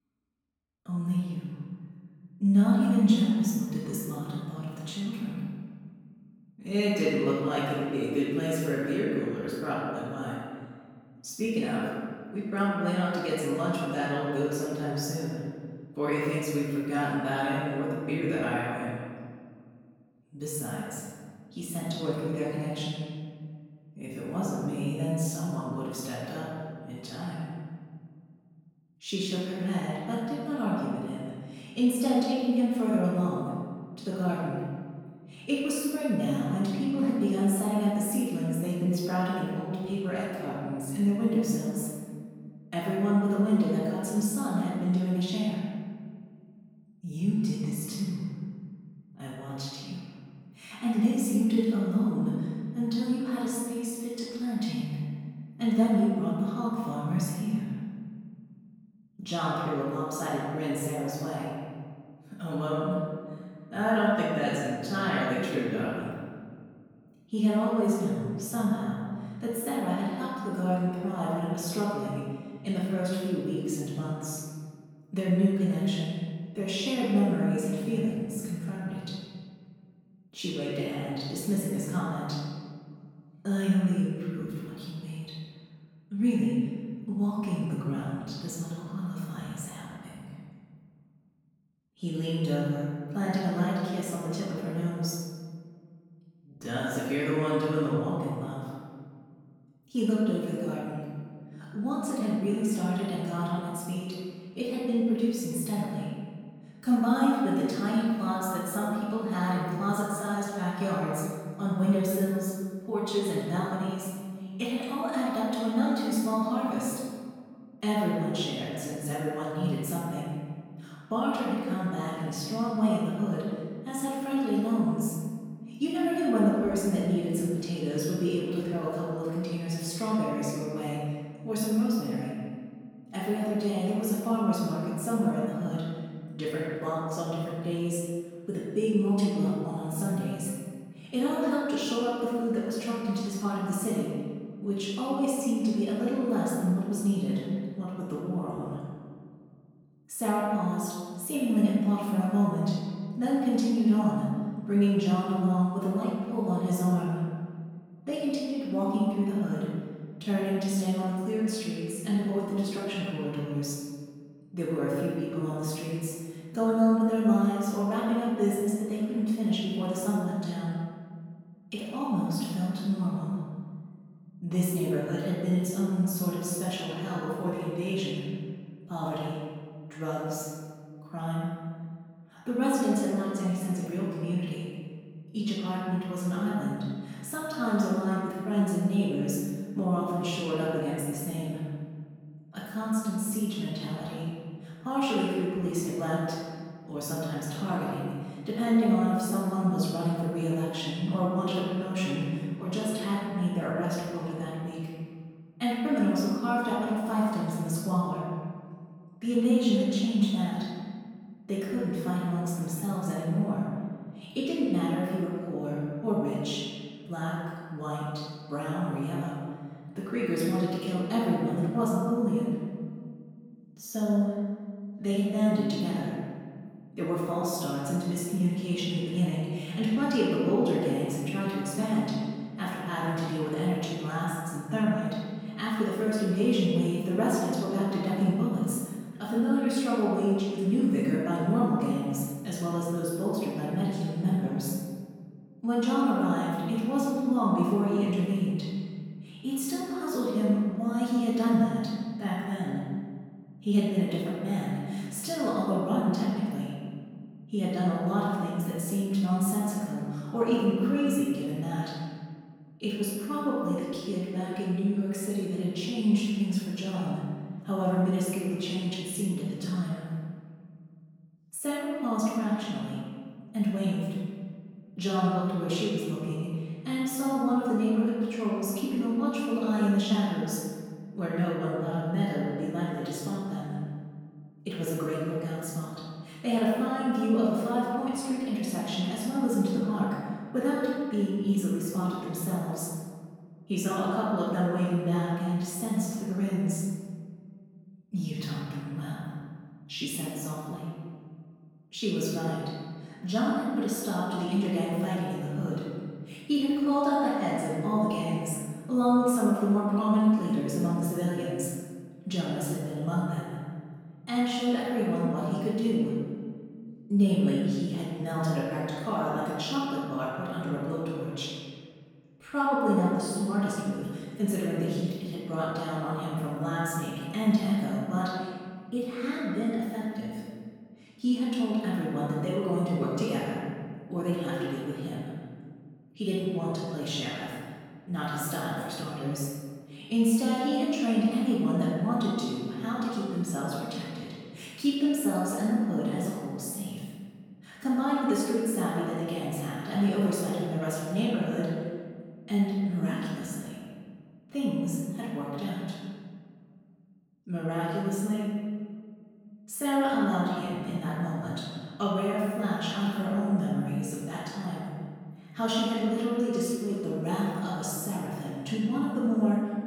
Only you. Not even Jonas looked at this lot and thought of the children. It didn't look like it would be a good place for a beer cooler, is probably why. Speaking of. We probably ought to get some lunch with that old goat sometime soon, for he thinks we've forgotten about him or the beer that I owe him. Besides, he sent to her through their connection, if it wasn't me, then someone would have stepped up, in time. She shook her head, but did not argue with him, instead, taking him further along, to the garden. It was spring now, and people had begun setting out the seedlings they'd been sprouting in old paper egg cartons in their window sills. Everyone with a window that got some sun had been doing a share. You did this too. I watched you. And this you did alone until you had a space fit to plant in, and then you brought the hog farmers here. John threw a lopsided grin Sarah's way. Alone? I don't think that's entirely true, darling. He had always known, somehow, that Sarah had helped the garden thrive when it was struggling. In the first few weeks and months, their new connection, their shared memories and feelings confirmed it. She waved a hand, dismissing his comment. I only improved what you made. Really, walking the ground does not qualify as helping. He leaned over, planting a light kiss on the tip of her nose. Does, if you're the one doing the walking, love. He looked over the garden. Once it had really started and got on its feet, it had been producing steadily. Combined with the tiny plots that some people had in closet sized backyards, on window sills, porches, and balconies, it had all added up to a none too small harvest. Everyone shared, since everyone needed something. Barter had come back in a strong way in the hood, as had friendly loans. You never knew when the person that needed some potatoes would be able to throw a couple of containers of strawberries your way, or some rosemary. Every other day there was a farmer's market somewhere in the hood, different blocks on different days, with a big multi block one on Sundays. It all helped to shore up the food that was trucked into this part of the city, which always seemed to be a little less than what was needed, what with the war on. Sarah paused, seemingly in thought for a moment, then continued on, bringing John along with a light pull on his arm. They continued walking through the hood. Turning to stay on the cleared streets and avoid the destruction corridors. There were a few people on the streets, going on with their lives or wrapping up business that they couldn't finish before the sun went down. It almost felt normal. This neighborhood had been its own sort of special hell before the invasion poverty, drugs, crime. The residents had lacked any sense of real community. Each apartment was an island, sometimes aligned with friends and neighbors. More often shored up against the same. A constant siege mentality, partially through police neglect, or sometimes targeting, depending on if someone was running for re election, or wanted a promotion, or just hadn't made their arrest quota that week, and criminals who carved out little fiefdoms in the squalor. The invasion had changed that. They couldn't fight amongst themselves anymore. It didn't matter if you were poor or rich, black, white, brown, or yellow. The Kriegers wanted to kill everyone that wasn't Thulean. So they had banded together. There were false starts and miscommunication in the beginning, and plenty of the bolder gangs had tried to expand. After having to deal with energy blasts and thermite, after the first invasion wave, the residents were back to ducking bullets, a familiar struggle waged with new vigor by normal gangs, as well as those bolstered by metahuman members. When John arrived, it wasn't long before he intervened. It still puzzled him why he had done that back then he had been a different man, still on the run, technically. he had done a lot of things that seemed nonsensical or even crazy, given that it was probably the kid back in New York City that had changed things for John, however minuscule the change had seemed at the time. Sarah paused fractionally and waved. John looked where she was looking, and saw one of the neighborhood patrols keeping a watchful eye in the shadows, where no one but a Meadow would be likely to spot them. It was a great lookout spot. They had a fine view of a Five Point Street intersection as well as into the park, without being easily spotted themselves. He saw a couple of them waving back and sensed the grins. You taught them well, she said softly. She was right. John had put a stop to the intergang fighting in The Hood. He had called out the heads of all the gangs, along with some of the more prominent leaders among the civilians. Jonas had been among them. And showed everyone what he could do. Namely, he had melted a wrecked car like a chocolate bar put under a blowtorch. Probably not the smartest move, considering the heat it had brought down on him from Blacksnake and Echo, but it had been effective. He had told everyone that they were going to work together or they'd have to deal with him. He didn't want to play sheriff, not his style for starters. Instead, he had trained anyone that wanted to how to keep themselves protected, keep themselves and the hood as a whole safe. Combined with the street savvy that the gangs had and the oversight from the rest of the neighborhood, and miraculously, things had worked out. Miraculously? Sarah allowed him, in that moment, a rare flash out of her own memories of that time how she had literally displayed the wrath of a seraphim to one of the more